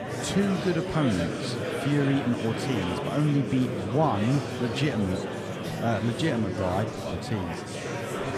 two good opponents fury and ortiz but only beat one legitimate uh, legitimate guy ortiz